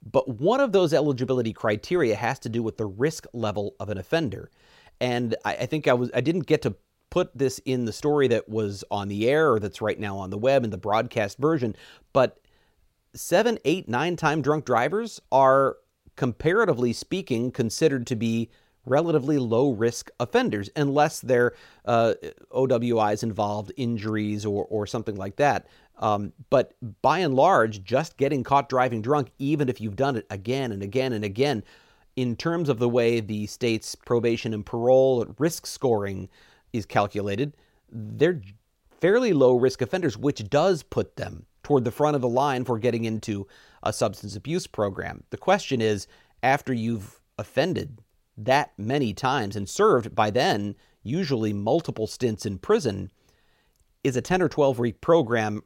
But one of those eligibility criteria has to do with the risk level of an offender. And I, I think I was I didn't get to put this in the story that was on the air or that's right now on the web in the broadcast version. But seven eight nine time drunk drivers are, comparatively speaking, considered to be, Relatively low risk offenders, unless they're uh, OWIs involved, injuries, or, or something like that. Um, but by and large, just getting caught driving drunk, even if you've done it again and again and again, in terms of the way the state's probation and parole risk scoring is calculated, they're fairly low risk offenders, which does put them toward the front of the line for getting into a substance abuse program. The question is after you've offended, that many times and served by then, usually multiple stints in prison. Is a 10 or 12 week program